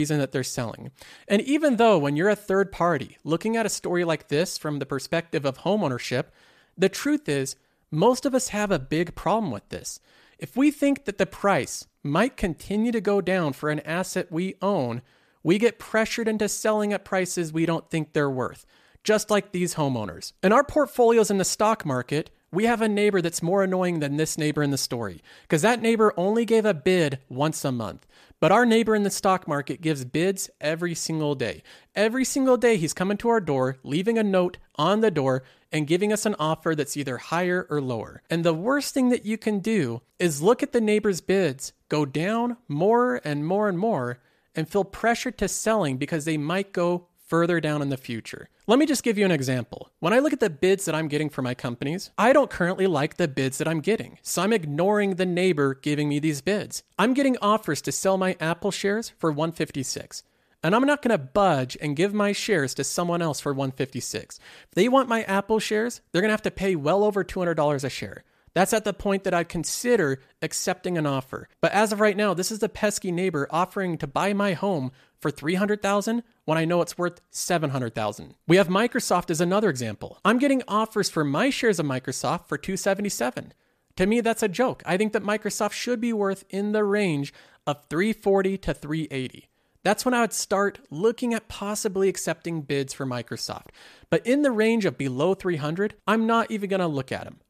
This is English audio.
that they're selling. And even though, when you're a third party looking at a story like this from the perspective of homeownership, the truth is most of us have a big problem with this. If we think that the price might continue to go down for an asset we own, we get pressured into selling at prices we don't think they're worth, just like these homeowners. And our portfolios in the stock market we have a neighbor that's more annoying than this neighbor in the story because that neighbor only gave a bid once a month but our neighbor in the stock market gives bids every single day every single day he's coming to our door leaving a note on the door and giving us an offer that's either higher or lower and the worst thing that you can do is look at the neighbor's bids go down more and more and more and feel pressured to selling because they might go further down in the future. Let me just give you an example. When I look at the bids that I'm getting for my companies, I don't currently like the bids that I'm getting. So I'm ignoring the neighbor giving me these bids. I'm getting offers to sell my Apple shares for 156, and I'm not going to budge and give my shares to someone else for 156. If they want my Apple shares? They're going to have to pay well over $200 a share. That's at the point that I consider accepting an offer. But as of right now, this is the pesky neighbor offering to buy my home for 300,000 when I know it's worth 700,000. We have Microsoft as another example. I'm getting offers for my shares of Microsoft for 277. To me that's a joke. I think that Microsoft should be worth in the range of 340 to 380. That's when I would start looking at possibly accepting bids for Microsoft. But in the range of below 300, I'm not even gonna look at them.